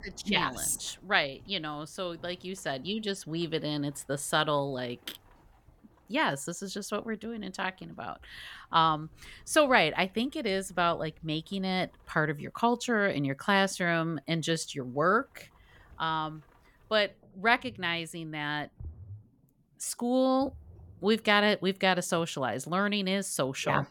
challenge, yes. right? You know, so like you said, you just weave it in. It's the subtle, like, yes, this is just what we're doing and talking about. Um, so, right. I think it is about like making it part of your culture and your classroom and just your work, um, but recognizing that school we've got it we've got to socialize learning is social